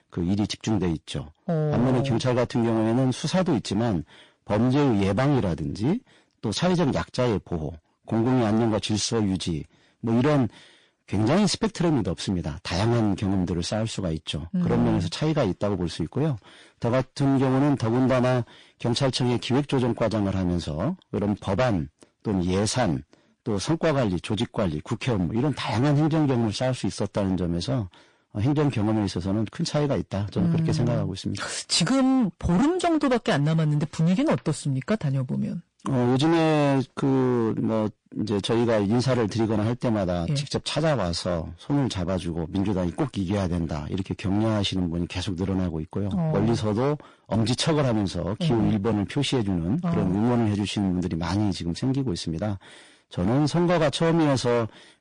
그 일이 집중돼 있죠. 오. 반면에 경찰 같은 경우에는 수사도 있지만 범죄의 예방이라든지 또 사회적 약자의 보호, 공공의 안전과 질서 유지 뭐 이런 굉장히 스펙트럼이 높습니다. 다양한 경험들을 쌓을 수가 있죠. 음. 그런 면에서 차이가 있다고 볼수 있고요. 저 같은 경우는 더군다나 경찰청의 기획조정과장을 하면서 이런 법안 또는 예산 또 성과관리 조직관리 국회 업무 이런 다양한 행정 경험을 쌓을 수 있었다는 점에서 행정 경험에 있어서는 큰 차이가 있다. 저는 그렇게 음. 생각하고 있습니다. 지금 보름 정도밖에 안 남았는데 분위기는 어떻습니까? 다녀보면. 어, 요즘에 그뭐 이제 저희가 인사를 드리거나 할 때마다 예. 직접 찾아와서 손을 잡아주고 민주당이 꼭 이겨야 된다. 이렇게 격려하시는 분이 계속 늘어나고 있고요. 어. 멀리서도 엄지 척을 하면서 기호 예. 1번을 표시해 주는 그런 아. 응원을 해 주시는 분들이 많이 지금 생기고 있습니다. 저는 선거가 처음이어서